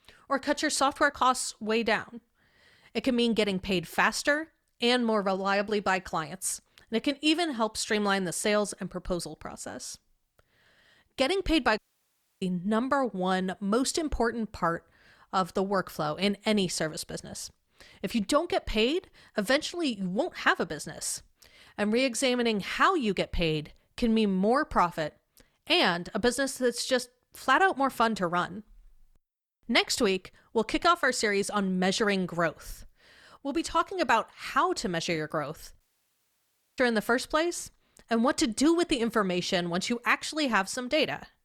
or cut your software costs way down. It can mean getting paid faster and more reliably by clients and it can even help streamline the sales and proposal process getting paid by the number one most important part of the workflow in any service business if you don't get paid eventually you won't have a business and re-examining how you get paid can mean more profit and a business that's just flat out more fun to run. next week we'll kick off our series on measuring growth we'll be talking about how to measure your growth. measure in the first place, and what to do with the information once you actually have some data.